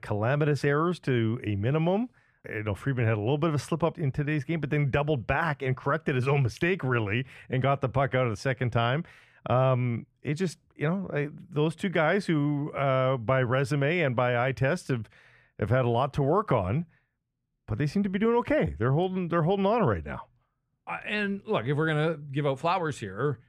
calamitous errors to a minimum. You know, Friedman had a little bit of a slip up in today's game, but then doubled back and corrected his own mistake, really, and got the puck out of the second time. Um, it just, you know, I, those two guys who, uh, by resume and by eye test, have have had a lot to work on, but they seem to be doing okay. They're holding, they're holding on right now. Uh, and look, if we're gonna give out flowers here,